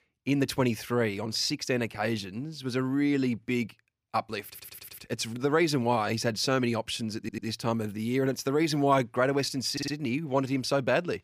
in the 23 on 16 occasions was a really big uplift it's the reason why he's had so many options at this time of the year and it's the reason why greater western sydney wanted him so badly